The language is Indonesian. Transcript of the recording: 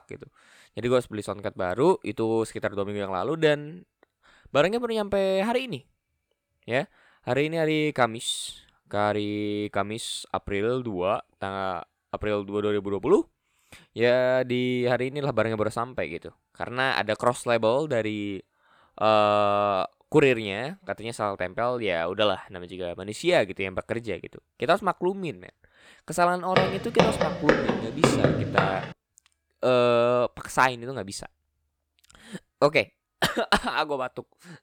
gitu. Jadi gue harus beli sound card baru, itu sekitar dua minggu yang lalu dan Barangnya baru nyampe hari ini. Ya, hari ini hari Kamis, Ke hari Kamis April 2, tanggal April 2 2020. Ya, di hari inilah barangnya baru sampai gitu. Karena ada cross label dari uh, kurirnya, katanya salah tempel, ya udahlah namanya juga manusia gitu yang bekerja gitu. Kita harus maklumin, ya. Kesalahan orang itu kita harus maklumin, Gak bisa kita eh uh, paksain itu gak bisa. Oke. Okay. Aku batuk